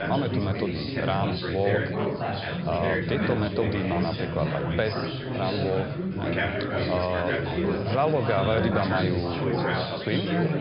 uh, máme tu metódy Run, Walk. Uh, tieto metódy má napríklad aj PES, Run, Walk. Žaloga a majú SWIM. Uh,